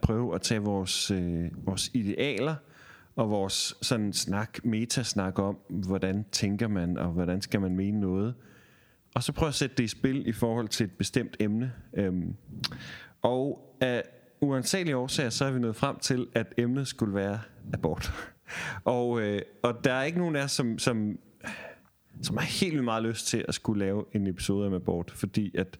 prøve at tage vores, øh, vores idealer og vores sådan, snak, meta-snak om, hvordan tænker man, og hvordan skal man mene noget, og så prøve at sætte det i spil i forhold til et bestemt emne. Øhm, og af uansetlige årsager, så er vi nået frem til, at emnet skulle være abort. og, øh, og der er ikke nogen af som... som som har helt meget lyst til at skulle lave en episode med bort, fordi at